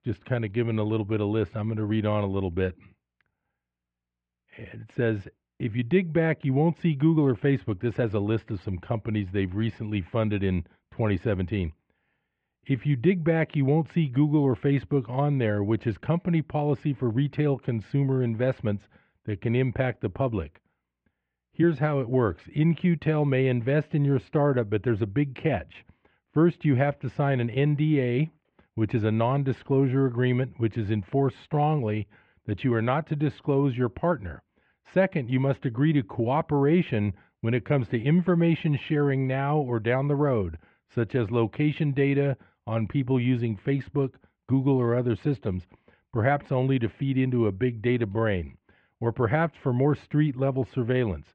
just kind of giving a little bit of list i'm going to read on a little bit and it says if you dig back you won't see google or facebook this has a list of some companies they've recently funded in 2017 if you dig back, you won't see Google or Facebook on there, which is company policy for retail consumer investments that can impact the public. Here's how it works InQtel may invest in your startup, but there's a big catch. First, you have to sign an NDA, which is a non disclosure agreement, which is enforced strongly that you are not to disclose your partner. Second, you must agree to cooperation when it comes to information sharing now or down the road. Such as location data on people using Facebook, Google, or other systems, perhaps only to feed into a big data brain, or perhaps for more street level surveillance.